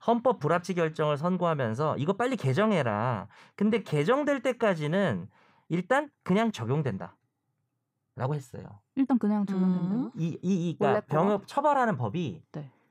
헌법 불합치 결정을 선고하면서 이거 빨리 개정해라. 근데 개정될 때까지는 일단 그냥 적용된다. 라고 했어요. 일단 그냥 적용된다? 이이이 이, 그러니까 병업 처벌하는 법이 네.